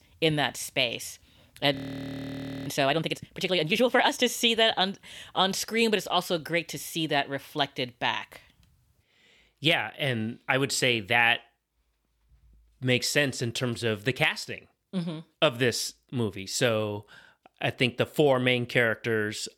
in that space. And so I don't think it's particularly unusual for us to see that on, on screen, but it's also great to see that reflected back. Yeah, and I would say that makes sense in terms of the casting mm-hmm. of this movie. So I think the four main characters